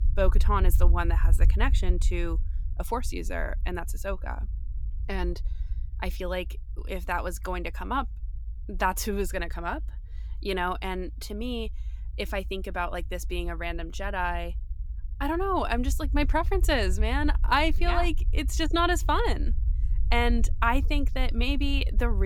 Bo Katan is the one that has the connection to a Force user, and that's Ahsoka. And I feel like if that was going to come up, that's who was going to come up, you know? And to me, if I think about like this being a random Jedi, I don't know. I'm just like, my preferences, man. I feel yeah. like it's just not as fun. And I think that maybe the